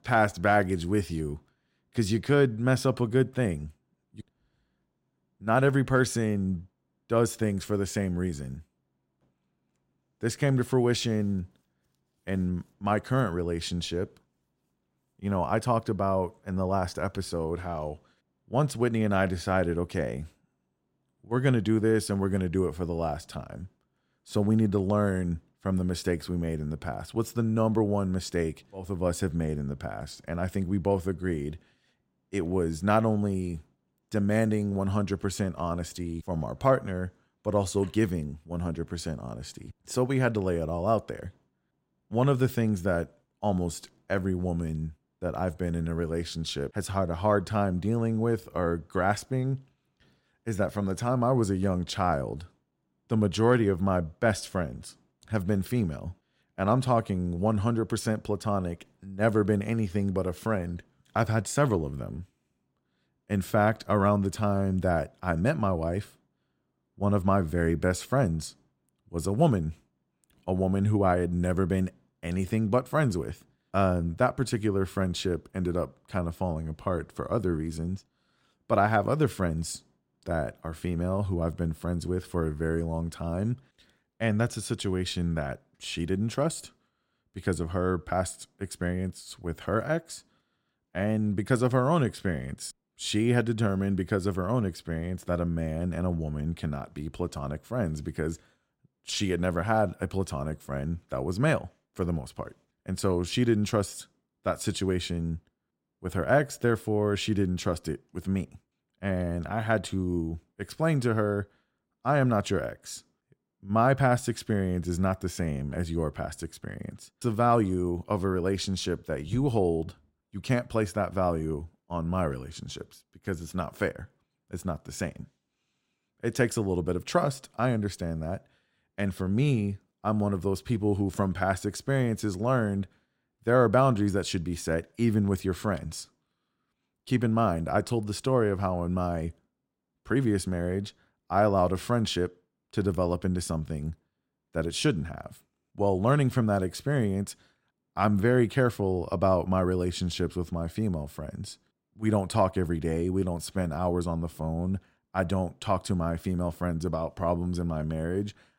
past baggage with you because you could mess up a good thing not every person does things for the same reason. This came to fruition in my current relationship. You know, I talked about in the last episode how once Whitney and I decided, okay, we're going to do this and we're going to do it for the last time. So we need to learn from the mistakes we made in the past. What's the number one mistake both of us have made in the past? And I think we both agreed it was not only. Demanding 100% honesty from our partner, but also giving 100% honesty. So we had to lay it all out there. One of the things that almost every woman that I've been in a relationship has had a hard time dealing with or grasping is that from the time I was a young child, the majority of my best friends have been female. And I'm talking 100% platonic, never been anything but a friend. I've had several of them. In fact, around the time that I met my wife, one of my very best friends was a woman, a woman who I had never been anything but friends with. Um, that particular friendship ended up kind of falling apart for other reasons. But I have other friends that are female who I've been friends with for a very long time. And that's a situation that she didn't trust because of her past experience with her ex and because of her own experience. She had determined because of her own experience that a man and a woman cannot be platonic friends because she had never had a platonic friend that was male for the most part. And so she didn't trust that situation with her ex. Therefore, she didn't trust it with me. And I had to explain to her I am not your ex. My past experience is not the same as your past experience. It's a value of a relationship that you hold. You can't place that value. On my relationships because it's not fair. It's not the same. It takes a little bit of trust. I understand that. And for me, I'm one of those people who, from past experiences, learned there are boundaries that should be set, even with your friends. Keep in mind, I told the story of how in my previous marriage, I allowed a friendship to develop into something that it shouldn't have. Well, learning from that experience, I'm very careful about my relationships with my female friends. We don't talk every day, we don't spend hours on the phone. I don't talk to my female friends about problems in my marriage.